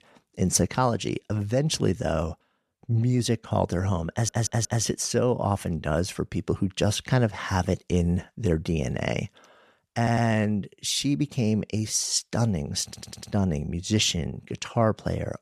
in psychology eventually though music called her home as it so often does for people who just kind of have it in their dna and she became a stunning stunning musician guitar player